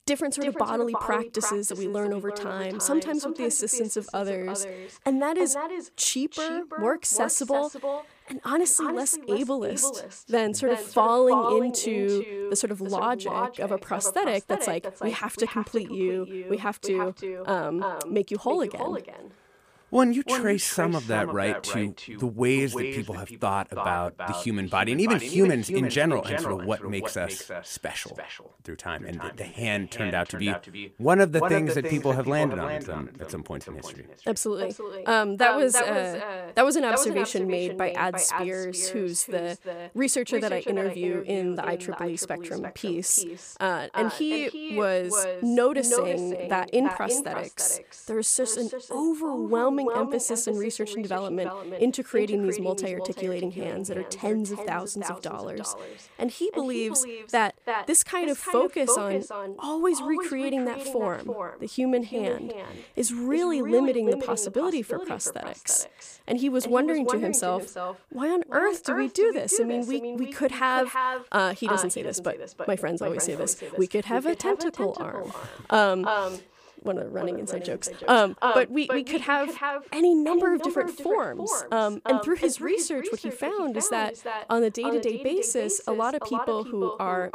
different sort of bodily practices that we learn over time, sometimes with the assistance of others. And that is cheaper, more accessible, and honestly less ableist than sort of falling into the sort of logic of a prosthetic that's like, we have to complete you, we have to. Um, make you whole again. Well, and you trace some of that right to the ways that people have thought about the human body, and even humans in general, and sort of what makes us special through time. And the, the hand turned out to be one of the things that people have landed on at some at some points in history. Absolutely, um, that was uh, that was an observation made by Ad Spears, who's the Researcher that I interview in the IEEE Spectrum piece, uh, and he was noticing that in prosthetics, there is just an overwhelming emphasis in research and development into creating these multi articulating hands that are tens of thousands of dollars. And he believes that this kind of focus on always recreating that form, the human hand, is really limiting the possibility for prosthetics. And he was wondering to himself, why on earth do we do this? I mean, we, we could have uh, he doesn't say this, but my friends always say this. We could have a tentacle arm, um, one of the running inside jokes. Um, but we, we could have any number of different forms, um, and through his research, what he found is that on a day-to-day basis, a lot of people who are